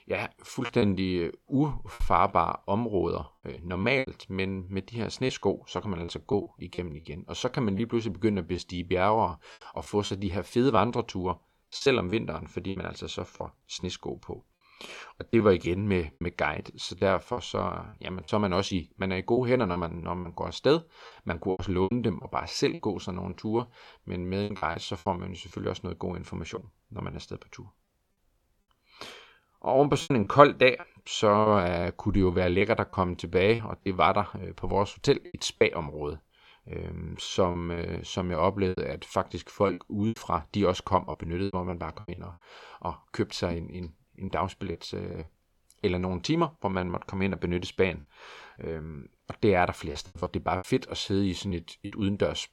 ja, fuldstændig ufarbare områder øh, normalt, men med de her snesko, så kan man altså gå igennem igen. Og så kan man lige pludselig begynde at bestige bjerge og få sig de her fede vandreture, selv om vinteren, fordi man altså så får snesko på. Og det var igen med, med guide, så derfor så, jamen, så er man også i, man er i gode hænder, når man, når man, går afsted. Man kunne også låne dem og bare selv gå sådan nogle ture, men med en guide, så får man selvfølgelig også noget god information, når man er sted på tur. Og oven på sådan en kold dag, så uh, kunne det jo være lækkert at komme tilbage, og det var der uh, på vores hotel, et spa-område, um, som, uh, som jeg oplevede, at faktisk folk udefra, de også kom og benyttede, hvor man bare kom ind og, og købte sig en, en, en dagsbillet, uh, eller nogle timer, hvor man måtte komme ind og benytte spagen. Um, og det er der flere steder, hvor det er bare fedt at sidde i sådan et, et udendørs